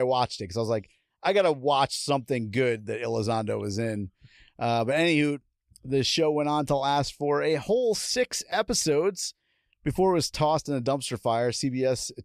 I watched it. Cause I was like, I gotta watch something good that Elizondo was in. Uh, but anywho, the show went on to last for a whole six episodes. Before it was tossed in a dumpster fire, CBS